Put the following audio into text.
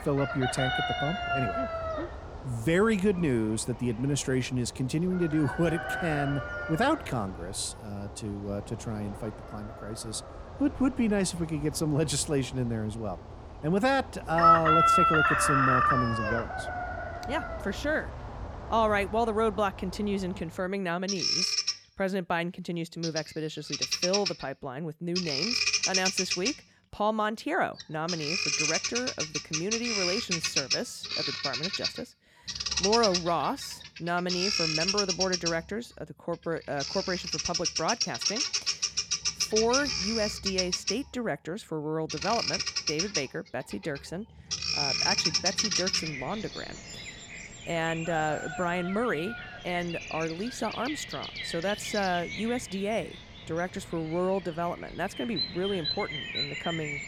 fill up your tank at the pump? Anyway, mm-hmm. very good news that the administration is continuing to do what it can. Without Congress uh, to uh, to try and fight the climate crisis, it would be nice if we could get some legislation in there as well. And with that, uh, let's take a look at some uh, comings and goings. Yeah, for sure. All right, while the roadblock continues in confirming nominees, President Biden continues to move expeditiously to fill the pipeline with new names. Announced this week, Paul Monteiro, nominee for director of the Community Relations Service at the Department of Justice. Laura Ross, nominee for member of the board of directors of the corporate uh, corporation for public broadcasting, four USDA state directors for rural development: David Baker, Betsy Dirksen, uh, actually Betsy Dirksen londegrand and uh, Brian Murray, and our Lisa Armstrong. So that's uh, USDA directors for rural development. And that's going to be really important in the coming,